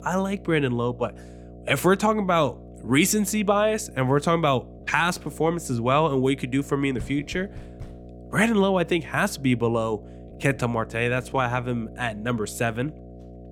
I like Brandon Lowe, but if we're talking about recency bias and we're talking about past performance as well and what he could do for me in the future, Brandon Lowe, I think, has to be below Keto Marte. That's why I have him at number seven.